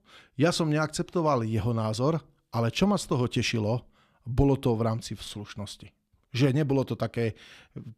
ja som neakceptoval jeho názor, ale čo ma z toho tešilo, bolo to v rámci v slušnosti. Že nebolo to také,